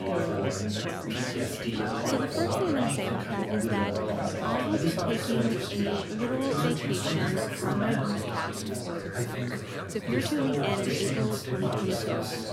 going with this show. So, the first thing I'm going to say about that is that I will be taking a little vacation from my podcast for the summer. So, if you're tuning in in April of